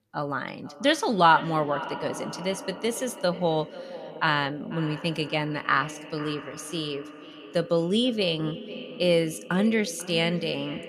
aligned. There's a lot more work that goes into this, but this is the whole um, when we think again, the ask, believe, receive, the believing. Is understanding